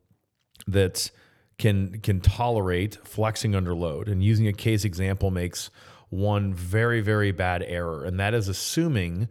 that can can tolerate flexing under load, and using a case example makes. One very, very bad error. And that is assuming